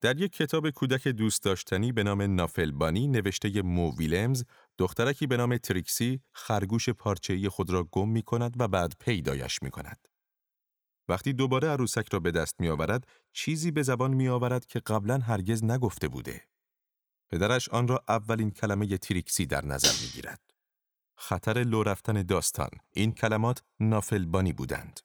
در یک کتاب کودک دوست داشتنی به نام نافلبانی نوشته مو ویلمز دخترکی به نام تریکسی خرگوش پارچه‌ای خود را گم می کند و بعد پیدایش می کند. وقتی دوباره عروسک را به دست می آورد, چیزی به زبان می آورد که قبلا هرگز نگفته بوده. پدرش آن را اولین کلمه ی تریکسی در نظر می گیرد. خطر لو رفتن داستان، این کلمات نافلبانی بودند.